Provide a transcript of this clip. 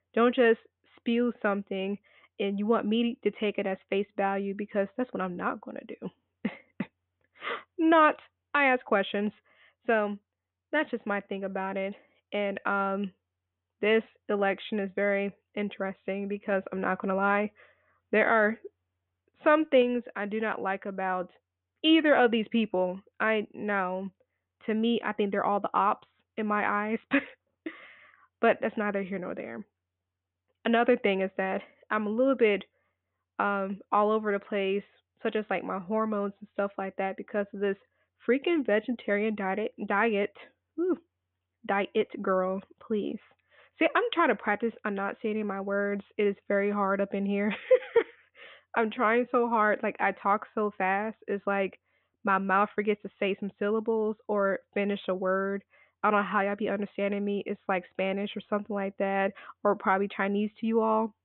don't just spew something and you want me to take it as face value because that's what I'm not going to do not i ask questions so that's just my thing about it and um this election is very interesting because i'm not going to lie there are some things i do not like about either of these people i know to me i think they're all the ops in my eyes but that's neither here nor there Another thing is that I'm a little bit um, all over the place, such as like my hormones and stuff like that, because of this freaking vegetarian dietit- diet. Diet, diet, girl, please. See, I'm trying to practice on not saying any of my words. It is very hard up in here. I'm trying so hard. Like I talk so fast, it's like my mouth forgets to say some syllables or finish a word. I don't know how y'all be understanding me. It's like Spanish or something like that, or probably Chinese to you all.